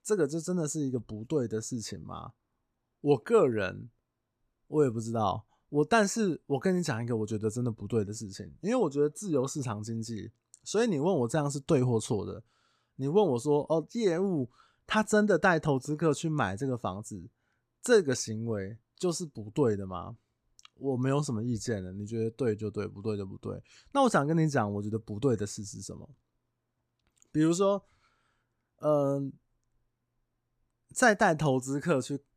这个就真的是一个不对的事情吗？我个人我也不知道，我但是我跟你讲一个我觉得真的不对的事情，因为我觉得自由市场经济，所以你问我这样是对或错的？你问我说哦，业务他真的带投资客去买这个房子，这个行为就是不对的吗？我没有什么意见了，你觉得对就对，不对就不对。那我想跟你讲，我觉得不对的事是什么？比如说，嗯、呃。在带投资客去